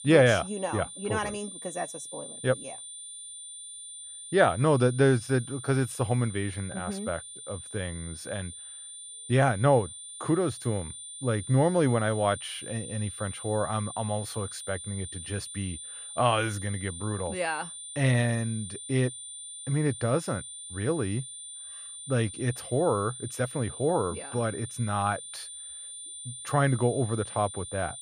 yeah, you totally. know what I mean, because that's a spoiler. Yep. But yeah, yeah, no, that there's because the, it's the home invasion mm-hmm. aspect of things, and yeah, no, kudos to him. Like normally when I watch any French horror, I'm I'm also expecting it to just be. Oh, this is going to get brutal. Yeah. And it, I mean, it doesn't really. Like, it's horror. It's definitely horror, yeah. but it's not trying to go over the top with that.